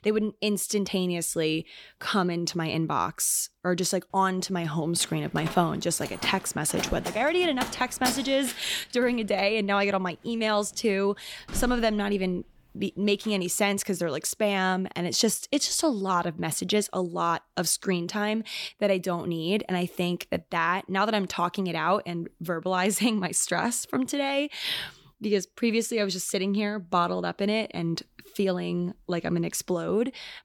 they wouldn't instantaneously come into my inbox or just like onto my home screen of my phone just like a text message would like i already had enough text messages during a day and now i get all my emails too some of them not even be making any sense because they're like spam and it's just it's just a lot of messages a lot of screen time that i don't need and i think that that now that i'm talking it out and verbalizing my stress from today because previously i was just sitting here bottled up in it and feeling like i'm gonna explode